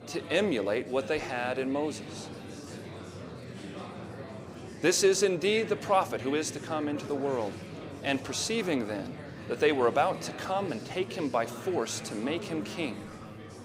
to emulate what they had in Moses. This is indeed the prophet who is to come into the world. And perceiving then that they were about to come and take him by force to make him king.